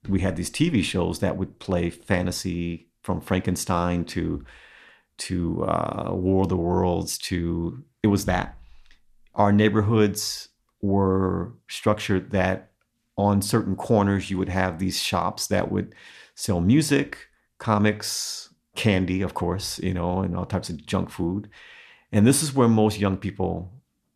we had these TV shows that would play fantasy from Frankenstein to to uh, War of the Worlds to it was that. Our neighborhoods were structured that on certain corners you would have these shops that would sell music, comics, candy, of course, you know, and all types of junk food. And this is where most young people